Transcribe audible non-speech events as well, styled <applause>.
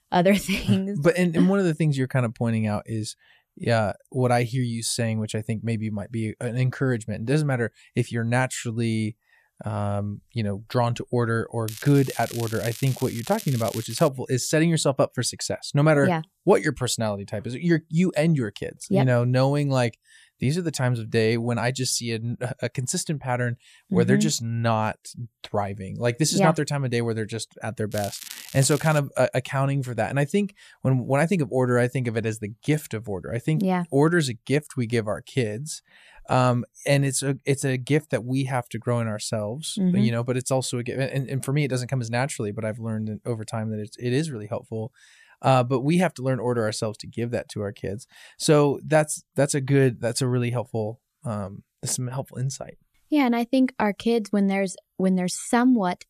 other things. <laughs> but and one of the things you're kind of pointing out is yeah, what I hear you saying which I think maybe might be an encouragement. It doesn't matter if you're naturally um, you know, drawn to order or good at order. I think what you're talking about which is helpful is setting yourself up for success. No matter yeah. what your personality type is, you you and your kids, yep. you know, knowing like these are the times of day when I just see a, a consistent pattern where mm-hmm. they're just not thriving. Like this is yeah. not their time of day where they're just at their best. And so, kind of uh, accounting for that. And I think when when I think of order, I think of it as the gift of order. I think yeah. order is a gift we give our kids, um, and it's a it's a gift that we have to grow in ourselves. Mm-hmm. You know, but it's also a gift. And, and for me, it doesn't come as naturally. But I've learned over time that it it is really helpful. Uh, but we have to learn order ourselves to give that to our kids so that's that's a good that's a really helpful um some helpful insight yeah and I think our kids when there's when there's somewhat